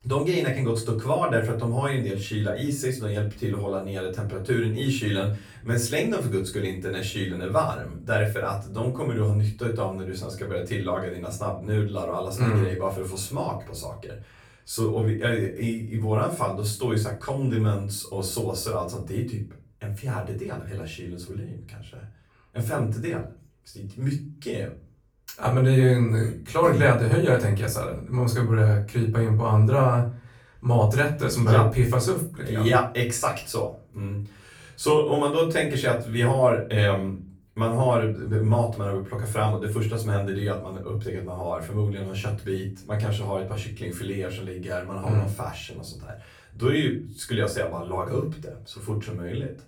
De grejerna kan gått stå kvar därför att de har ju en del kyla i sig så de hjälper till att hålla nere temperaturen i kylen. Men släng dem för guds skull inte när kylen är varm. Därför att de kommer du ha nytta av när du sen ska börja tillaga dina snabbnudlar och alla såna här mm. grejer bara för att få smak på saker. Så och vi, i, I våran fall, då står ju såhär condiments och såser och allt sånt. Det är typ en fjärdedel av hela kylens volym kanske. En femtedel. Det är mycket... Ja, men det är ju en klar glädjehöjare tänker jag. Så här. Man ska börja krypa in på andra maträtter som börjar piffas upp. Liksom. Ja, exakt så. Mm. Så om man då tänker sig att vi har, eh, man har mat man har plocka fram och det första som händer är att man upptäcker att man har förmodligen en köttbit. Man kanske har ett par kycklingfiléer som ligger. Man har mm. någon färs och sånt där. Då är det ju, skulle jag säga, bara laga upp det så fort som möjligt.